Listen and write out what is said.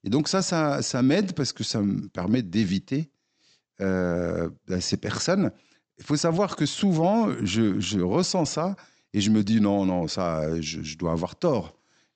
Et donc ça, ça, ça m'aide parce que ça me permet d'éviter euh, ces personnes. Il faut savoir que souvent, je, je ressens ça et je me dis non, non, ça, je, je dois avoir tort.